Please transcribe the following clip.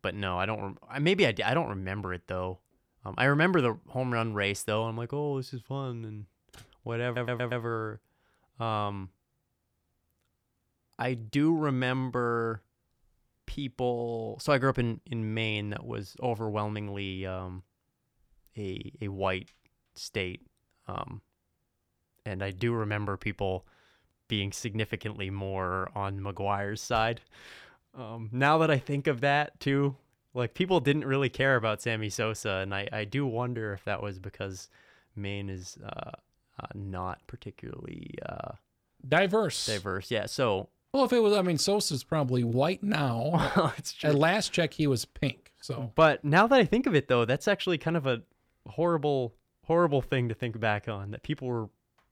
but no I don't maybe I, I don't remember it though. Um I remember the home run race though. I'm like, oh, this is fun and whatever. Um, I do remember people so I grew up in in Maine that was overwhelmingly um a a white state. Um, and I do remember people being significantly more on McGuire's side. Um now that I think of that too. Like people didn't really care about Sammy Sosa, and I, I do wonder if that was because Maine is uh, uh, not particularly uh, diverse. Diverse, yeah. So well, if it was, I mean, Sosa's probably white now. At last check, he was pink. So, but now that I think of it, though, that's actually kind of a horrible horrible thing to think back on that people were